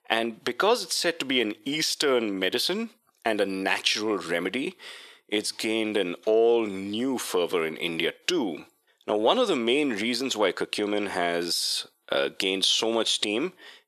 And because it's said to be an Eastern medicine and a natural remedy, it's gained an all-new fervor in India too. Now one of the main reasons why curcumin has uh, gained so much steam